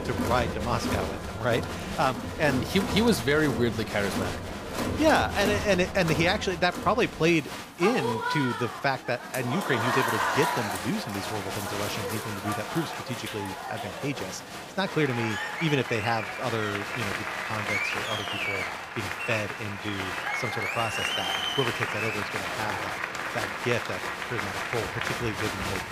to ride to Moscow with him, right? Um, and he he was very weirdly charismatic. Yeah, and it, and it, and he actually that probably played. Into the fact that in Ukraine he was able to get them to do some of these horrible things, the Russians need them to do that proves strategically advantageous. It's not clear to me even if they have other you know groups of convicts or other people being fed into some sort of process that whoever takes that over is going to have that that gift that charismatic pull, particularly given the more